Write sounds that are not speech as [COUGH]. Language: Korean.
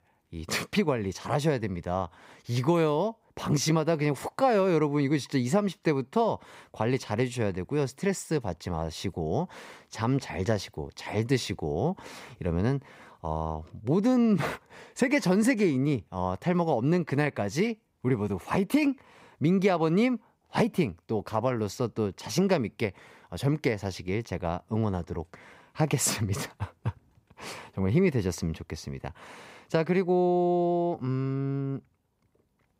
이 두피 관리 잘 하셔야 됩니다. 이거요? 방심하다 그냥 훅 가요. 여러분, 이거 진짜 20, 30대부터 관리 잘 해주셔야 되고요. 스트레스 받지 마시고, 잠잘 자시고, 잘 드시고, 이러면은, 어, 모든, [LAUGHS] 세계 전 세계인이, 어, 탈모가 없는 그날까지, 우리 모두 화이팅! 민기 아버님, 화이팅! 또 가발로서 또 자신감 있게, 어 젊게 사시길 제가 응원하도록 하겠습니다. [LAUGHS] 정말 힘이 되셨으면 좋겠습니다. 자, 그리고, 음,